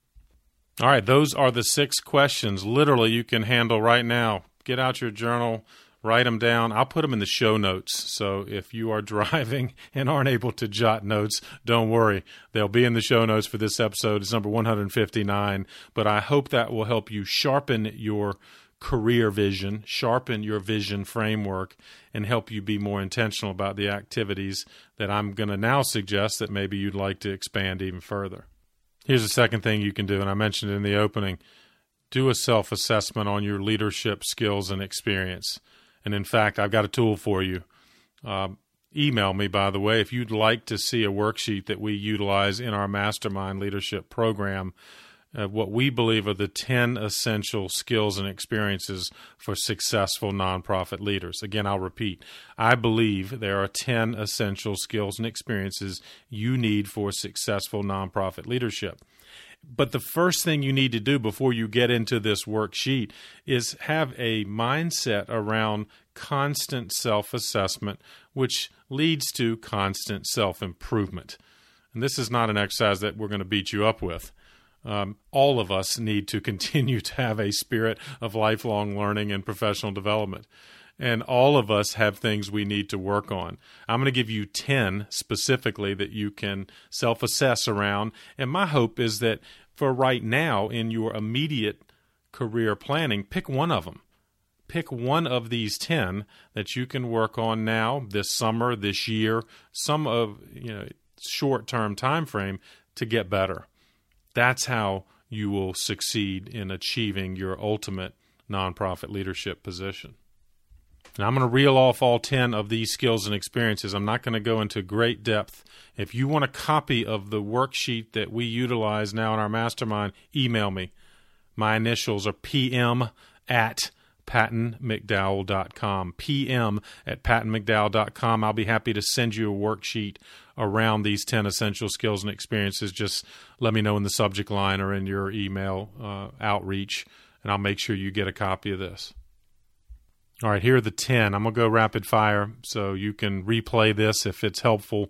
All right, those are the six questions literally you can handle right now. Get out your journal, write them down. I'll put them in the show notes. So if you are driving and aren't able to jot notes, don't worry. They'll be in the show notes for this episode, it's number 159, but I hope that will help you sharpen your career vision, sharpen your vision framework and help you be more intentional about the activities that I'm going to now suggest that maybe you'd like to expand even further. Here's the second thing you can do, and I mentioned it in the opening do a self assessment on your leadership skills and experience. And in fact, I've got a tool for you. Uh, email me, by the way, if you'd like to see a worksheet that we utilize in our mastermind leadership program. Uh, what we believe are the 10 essential skills and experiences for successful nonprofit leaders. Again, I'll repeat, I believe there are 10 essential skills and experiences you need for successful nonprofit leadership. But the first thing you need to do before you get into this worksheet is have a mindset around constant self assessment, which leads to constant self improvement. And this is not an exercise that we're going to beat you up with. Um, all of us need to continue to have a spirit of lifelong learning and professional development and all of us have things we need to work on i'm going to give you 10 specifically that you can self-assess around and my hope is that for right now in your immediate career planning pick one of them pick one of these 10 that you can work on now this summer this year some of you know short-term time frame to get better that's how you will succeed in achieving your ultimate nonprofit leadership position. Now, I'm going to reel off all 10 of these skills and experiences. I'm not going to go into great depth. If you want a copy of the worksheet that we utilize now in our mastermind, email me. My initials are pm at pattenmcdowell.com. Pm at pattenmcdowell.com. I'll be happy to send you a worksheet around these 10 essential skills and experiences just let me know in the subject line or in your email uh, outreach and I'll make sure you get a copy of this. All right, here are the 10. I'm going to go rapid fire so you can replay this if it's helpful